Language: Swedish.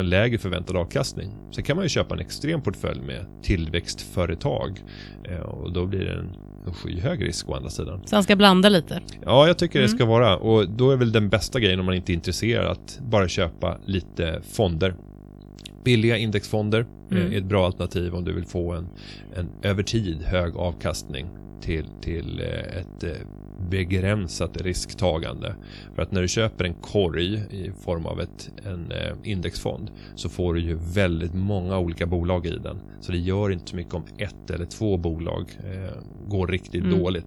en lägre förväntad avkastning. Sen kan man ju köpa en extrem portfölj med tillväxtföretag och då blir det en en skyhög risk å andra sidan. Så han ska blanda lite? Ja, jag tycker det ska vara. Och då är väl den bästa grejen om man inte är intresserad att bara köpa lite fonder. Billiga indexfonder är ett bra alternativ om du vill få en, en över tid hög avkastning till, till ett begränsat risktagande. För att när du köper en korg i form av ett, en indexfond så får du ju väldigt många olika bolag i den. Så det gör inte så mycket om ett eller två bolag går riktigt mm.